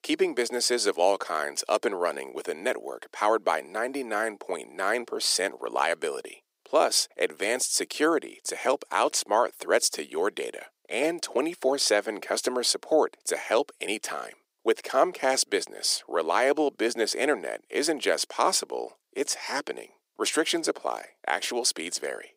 Keeping businesses of all kinds up and running with a network powered by 99.9% reliability. Plus, advanced security to help outsmart threats to your data. And 24 7 customer support to help anytime. With Comcast Business, reliable business internet isn't just possible, it's happening. Restrictions apply, actual speeds vary.